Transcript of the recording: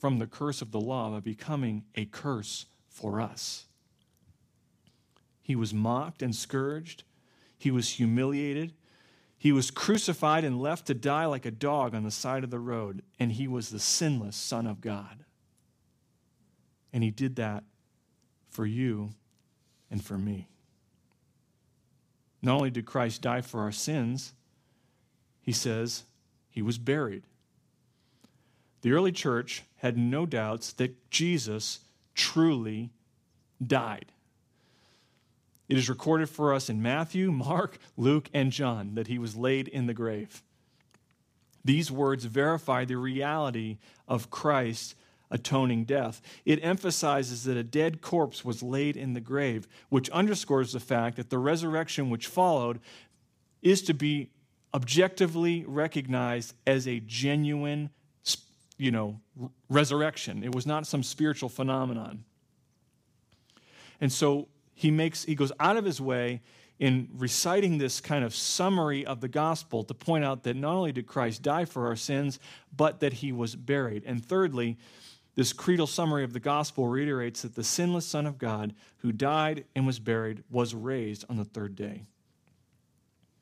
from the curse of the law by becoming a curse for us. He was mocked and scourged, he was humiliated, he was crucified and left to die like a dog on the side of the road, and he was the sinless Son of God. And he did that for you and for me. Not only did Christ die for our sins, he says he was buried. The early church had no doubts that Jesus truly died. It is recorded for us in Matthew, Mark, Luke, and John that he was laid in the grave. These words verify the reality of Christ. Atoning death. It emphasizes that a dead corpse was laid in the grave, which underscores the fact that the resurrection which followed is to be objectively recognized as a genuine, you know, resurrection. It was not some spiritual phenomenon. And so he makes, he goes out of his way in reciting this kind of summary of the gospel to point out that not only did Christ die for our sins, but that he was buried. And thirdly, this creedal summary of the gospel reiterates that the sinless son of God who died and was buried was raised on the third day.